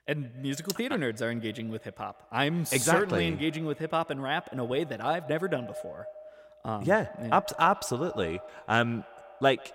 and musical theater nerds are engaging with hip hop. I'm certainly engaging with hip hop and rap in a way that I've never done before. Um, Yeah, yeah. absolutely. Um, Like